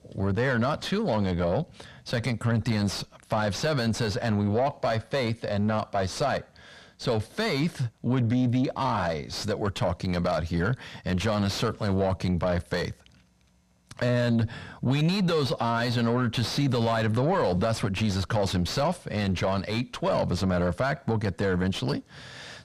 were there not too long ago. Second Corinthians five seven says, "And we walk by faith and not by sight." So, faith would be the eyes that we're talking about here. And John is certainly walking by faith. And we need those eyes in order to see the light of the world. That's what Jesus calls himself in John 8 12. As a matter of fact, we'll get there eventually.